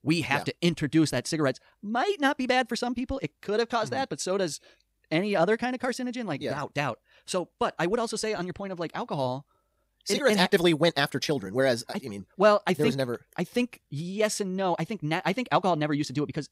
We have yeah. to introduce that cigarettes might not be bad for some people. It could have caused mm-hmm. that, but so does. Any other kind of carcinogen, like yeah. doubt, doubt. So, but I would also say on your point of like alcohol, cigarettes it, it actively ha- went after children. Whereas, I, I mean, well, I there think, was never. I think yes and no. I think na- I think alcohol never used to do it because